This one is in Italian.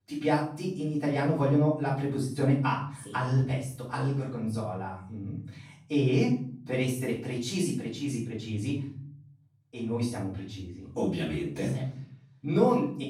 i piatti in italiano vogliono la preposizione a: sì. al pesto, al gorgonzola. Mm. E per essere precisi, precisi, precisi, e noi siamo precisi. Ovviamente. Se. Non